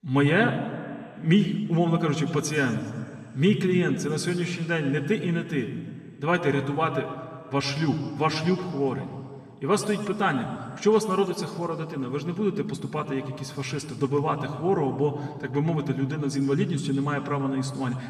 моє, мій, умовно кажучи, пацієнт, мій клієнт це на сьогоднішній день не ти і не ти. Давайте рятувати ваш шлюб, ваш шлюб хворий. І у вас стоїть питання: якщо у вас народиться хвора дитина, ви ж не будете поступати як якісь фашисти, добивати хвору або, так би мовити, людина з інвалідністю не має права на існування.